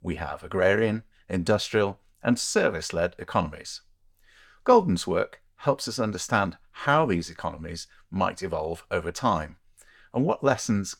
we have agrarian industrial and service led economies golden's work Helps us understand how these economies might evolve over time and what lessons